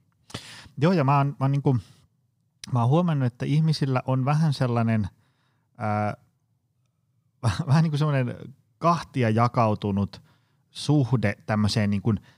Mm. Joo, ja mä oon, mä, niin kuin, mä oon huomannut, että ihmisillä on vähän sellainen ää, vähän niin kuin sellainen kahtia jakautunut suhde tämmöiseen niin kuin